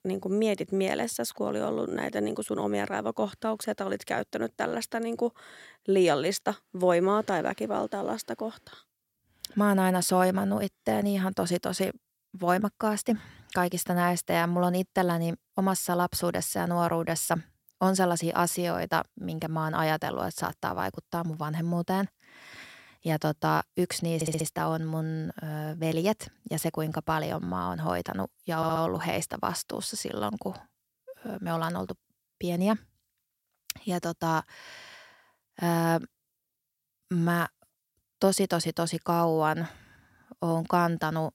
niin kuin mietit mielessä, kun oli ollut näitä niin kuin sun omia raivokohtauksia, että olit käyttänyt tällaista niin liiallista voimaa tai väkivaltaa lasta kohtaa? Mä oon aina soimannut niin ihan tosi tosi voimakkaasti kaikista näistä ja mulla on itselläni Omassa lapsuudessa ja nuoruudessa on sellaisia asioita, minkä mä oon ajatellut, että saattaa vaikuttaa mun vanhemmuuteen. Ja tota, yksi niistä on mun veljet ja se, kuinka paljon mä oon hoitanut ja ollut heistä vastuussa silloin, kun me ollaan oltu pieniä. Ja tota, mä tosi, tosi, tosi kauan oon kantanut